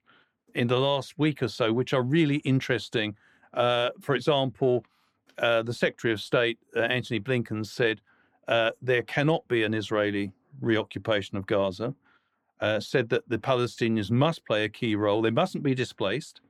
in the last week or so, which are really interesting. Uh, for example, uh, the Secretary of State uh, Anthony Blinken said. Uh, there cannot be an Israeli reoccupation of Gaza. Uh, said that the Palestinians must play a key role. They mustn't be displaced.